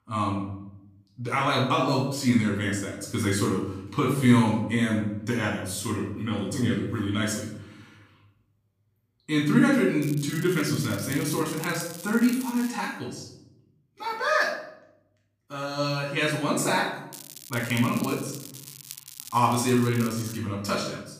Um, I, love, I love seeing their advanced stats because they sort of put film and the addouts sort of melded together mm. really nicely. In 302 defensive snaps, Daniel Sorensen has 35 tackles. Not bad. Uh, he has one sack that came on a blitz. Obviously everybody knows he's given up touchdowns.